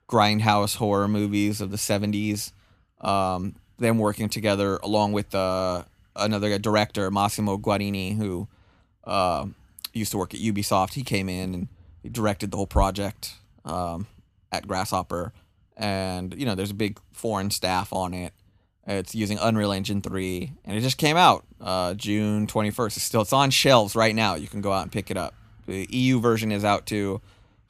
grindhouse horror movies of the '70s. Um, them working together along with uh, another director, Massimo Guarini, who uh, used to work at Ubisoft. He came in and he directed the whole project um, at Grasshopper. And you know, there's a big foreign staff on it. It's using Unreal Engine three, and it just came out uh, June 21st. It's still it's on shelves right now. You can go out and pick it up. The EU version is out to